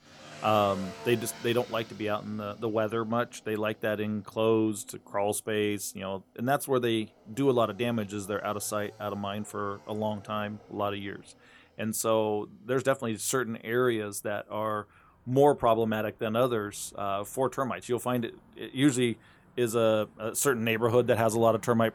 um, they just they don't like to be out in the, the weather much they like that enclosed crawl space you know and that's where they do a lot of damage is they're out of sight out of mind for a long time a lot of years and so there's definitely certain areas that are more problematic than others uh, for termites, you'll find it. it usually is a, a certain neighborhood that has a lot of